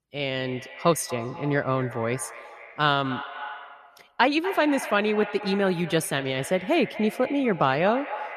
and hosting in your own voice. Um I even find this funny with the email you just sent me. I said, Hey, can you flip me your bio?